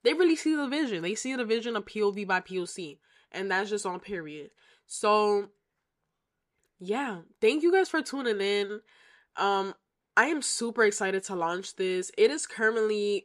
they really see the vision. They see the vision of POV by POC. And that's just on period. So yeah. Thank you guys for tuning in. Um, I am super excited to launch this. It is currently